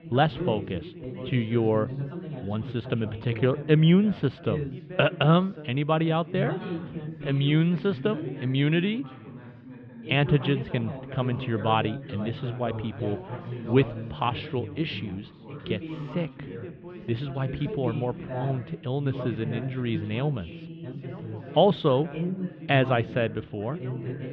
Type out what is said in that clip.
less focus to your one system in particular immune system um anybody out there immune system immunity antigens can come into your body and this is why people with postural issues get sick this is why people are more prone to illnesses and injuries and ailments also as i said before